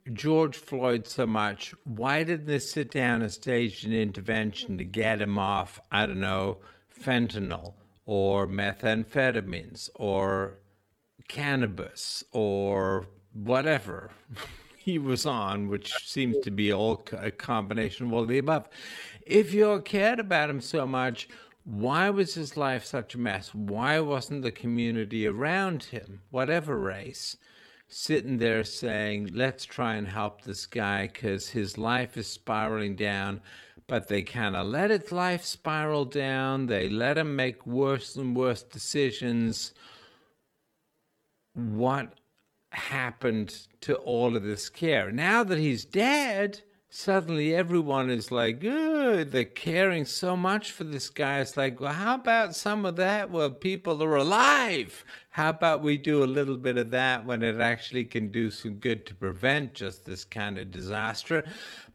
George Floyd so much. Why didn't they sit down and stage an intervention to get him off? I don't know fentanyl or methamphetamines or cannabis or whatever he was on, which seems to be all a combination of all of the above. If you all cared about him so much, why was his life such a mess? Why wasn't the community around him, whatever race, sitting there saying, "Let's try and help this guy" because his life is spiraling down? But they kind of let his life spiral down. They let him make worse and worse decisions. What? Happened to all of this care. Now that he's dead, suddenly everyone is like, oh, they're caring so much for this guy. It's like, well, how about some of that where people are alive? How about we do a little bit of that when it actually can do some good to prevent just this kind of disaster?